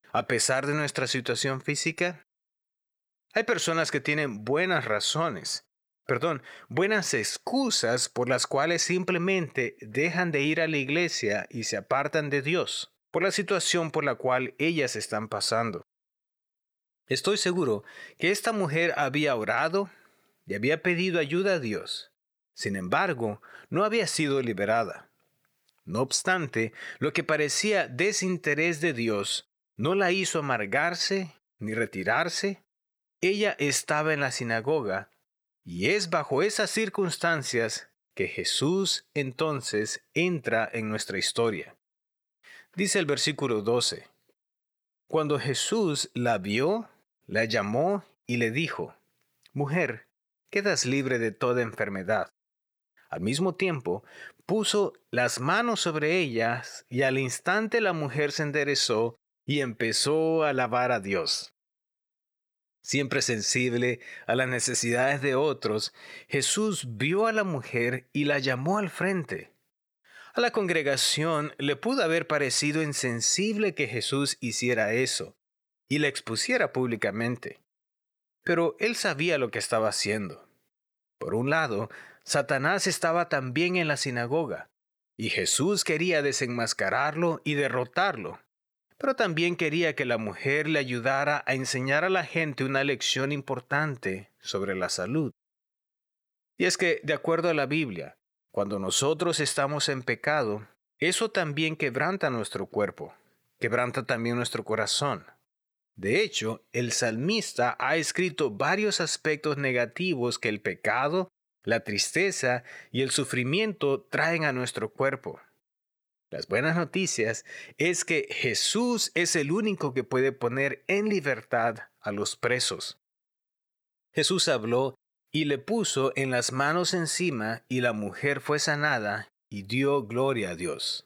a pesar de nuestra situación física? Hay personas que tienen buenas razones, perdón, buenas excusas por las cuales simplemente dejan de ir a la iglesia y se apartan de Dios por la situación por la cual ellas están pasando. Estoy seguro que esta mujer había orado y había pedido ayuda a Dios. Sin embargo, no había sido liberada. No obstante, lo que parecía desinterés de Dios no la hizo amargarse ni retirarse. Ella estaba en la sinagoga y es bajo esas circunstancias que Jesús entonces entra en nuestra historia. Dice el versículo 12. Cuando Jesús la vio, la llamó y le dijo, Mujer, quedas libre de toda enfermedad. Al mismo tiempo puso las manos sobre ellas y al instante la mujer se enderezó y empezó a alabar a Dios. Siempre sensible a las necesidades de otros, Jesús vio a la mujer y la llamó al frente. A la congregación le pudo haber parecido insensible que Jesús hiciera eso y la expusiera públicamente. Pero él sabía lo que estaba haciendo. Por un lado, Satanás estaba también en la sinagoga y Jesús quería desenmascararlo y derrotarlo. Pero también quería que la mujer le ayudara a enseñar a la gente una lección importante sobre la salud. Y es que, de acuerdo a la Biblia, cuando nosotros estamos en pecado, eso también quebranta nuestro cuerpo, quebranta también nuestro corazón. De hecho, el salmista ha escrito varios aspectos negativos que el pecado, la tristeza y el sufrimiento traen a nuestro cuerpo. Las buenas noticias es que Jesús es el único que puede poner en libertad a los presos. Jesús habló y le puso en las manos encima y la mujer fue sanada y dio gloria a Dios.